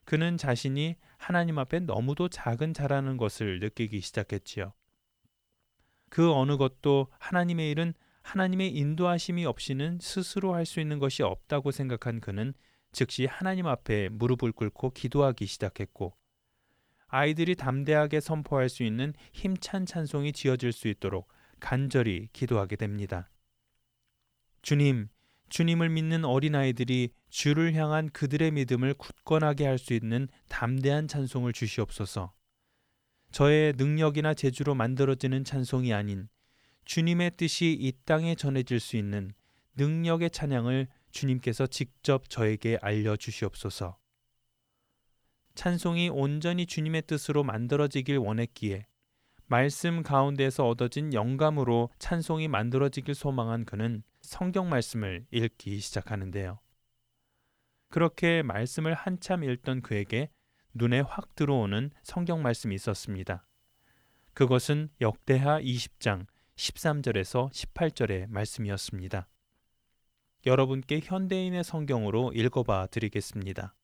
그는 자신이 하나님 앞에 너무도 작은 자라는 것을 느끼기 시작했지요. 그 어느 것도 하나님의 일은 하나님의 인도하심이 없이는 스스로 할수 있는 것이 없다고 생각한 그는 즉시 하나님 앞에 무릎을 꿇고 기도하기 시작했고 아이들이 담대하게 선포할 수 있는 힘찬 찬송이 지어질 수 있도록 간절히 기도하게 됩니다. 주님, 주님을 믿는 어린아이들이 주를 향한 그들의 믿음을 굳건하게 할수 있는 담대한 찬송을 주시옵소서 저의 능력이나 재주로 만들어지는 찬송이 아닌 주님의 뜻이 이 땅에 전해질 수 있는 능력의 찬양을 주님께서 직접 저에게 알려주시옵소서 찬송이 온전히 주님의 뜻으로 만들어지길 원했기에 말씀 가운데에서 얻어진 영감으로 찬송이 만들어지길 소망한 그는 성경말씀을 읽기 시작하는데요. 그렇게 말씀을 한참 읽던 그에게 눈에 확 들어오는 성경말씀이 있었습니다. 그것은 역대하 20장 13절에서 18절의 말씀이었습니다. 여러분께 현대인의 성경으로 읽어봐 드리겠습니다.